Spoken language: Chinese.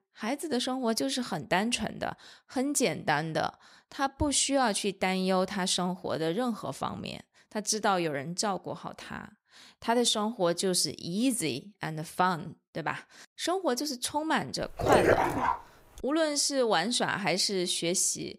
，孩子的生活就是很单纯的、很简单的，他不需要去担忧他生活的任何方面，他知道有人照顾好他，他的生活就是 easy and fun，对吧？生活就是充满着快乐。”无论是玩耍还是学习